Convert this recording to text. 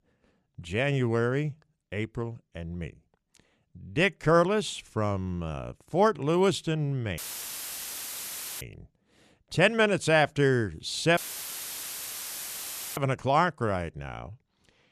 January, April, and me. Dick Curlis from uh, Fort Lewiston, Maine. Ten minutes after seven o'clock right now.